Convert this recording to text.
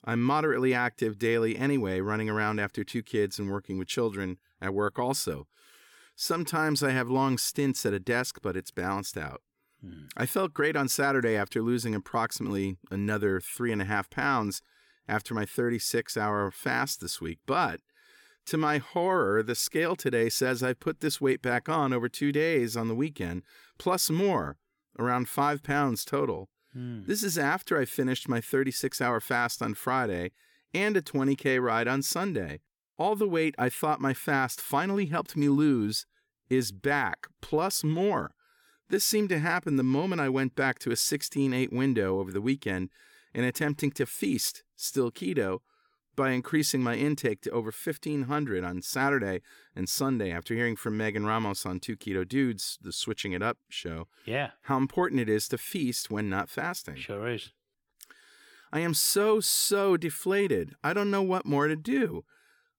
I'm moderately active daily anyway, running around after two kids and working with children at work also. Sometimes I have long stints at a desk, but it's balanced out. I felt great on Saturday after losing approximately another three and a half pounds after my 36 hour fast this week. But to my horror, the scale today says I put this weight back on over two days on the weekend, plus more, around five pounds total. Hmm. This is after I finished my 36 hour fast on Friday and a 20K ride on Sunday. All the weight I thought my fast finally helped me lose is back, plus more. This seemed to happen the moment I went back to a sixteen-eight window over the weekend, in attempting to feast still keto by increasing my intake to over fifteen hundred on Saturday and Sunday. After hearing from Megan Ramos on Two Keto Dudes, the Switching It Up show, yeah, how important it is to feast when not fasting. Sure is. I am so so deflated. I don't know what more to do.